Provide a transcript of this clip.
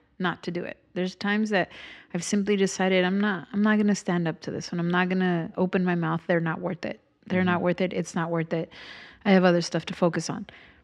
not to do it there's times that i've simply decided i'm not i'm not going to stand up to this and i'm not going to open my mouth they're not worth it they're mm. not worth it. It's not worth it. I have other stuff to focus on.